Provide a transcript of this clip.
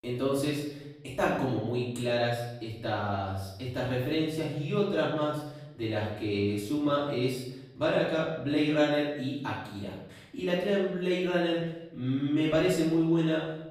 entonces están como muy claras estas estas referencias y otras más de las que suma es Baraka, Blade Runner y Akira y la clan Blade Runner me parece muy buena